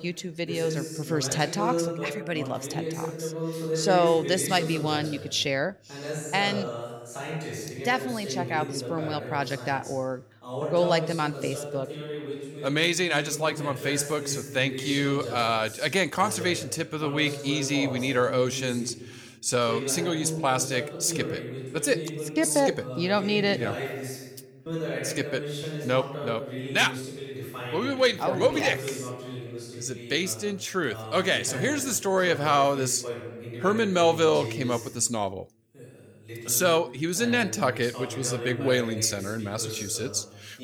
youtube videos or prefers ted talks like everybody loves ted talks so this might be one you could share and definitely check out the sperm whale or go like them on facebook amazing i just liked them on facebook so thank you uh, again conservation tip of the week easy we need our oceans so single-use plastic skip it that's it. Skip, skip it. it. You don't need it. Yeah. You know, skip it. Nope. Nope. Now, what have we been waiting for. Oh, Moby yes. Dick. Is it based in truth? Okay. So here's the story of how this Herman Melville came up with this novel. So he was in Nantucket, which was a big whaling center in Massachusetts,